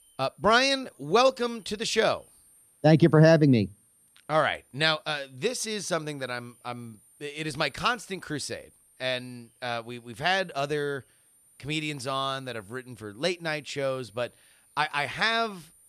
Uh, Brian, welcome to the show. Thank you for having me. All right. Now, uh, this is something that I'm, I'm, it is my constant crusade. And uh, we, we've had other comedians on that have written for late night shows, but I, I have